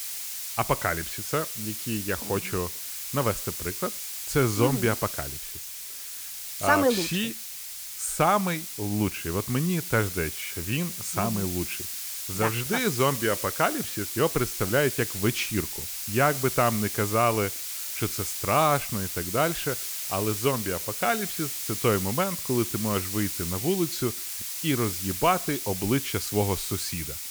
апокаліпсиса, який я хочу mm -hmm. навести приклад це зомбі-апокаліпсис. Mm -hmm. Самий лучший, от мені теж десь він самий лучший. Завжди зомбі Апокаліпсіс його представляють як вечірку. Як би там не казали, що це страшно, і так далі. Але зомбі Апокаліпсіс це той момент, коли ти можеш вийти на вулицю і роз'їбати обличчя свого сусіда.